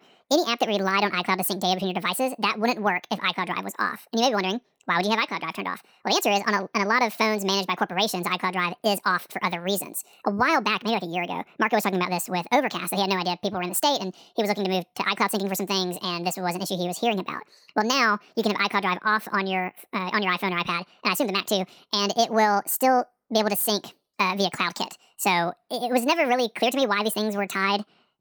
any app that relied on icloud to sync data between your devices that wouldn't work if icloud drive was off and you may be wondering why would you have icloud drive turned off well the answer is on a, on a lot of phones managed by corporations icloud drive is off for other reasons a while back maybe like a year ago marco was talking about this with overcast that he had no idea people were in the state and he was looking to move to icloud syncing for some things and this was an issue he was hearing about well now you can have icloud drive off on your uh, on your iphone or ipad and i assume the mac too and it will still be able to sync uh, via cloudkit so it was never really clear to me why these things were tied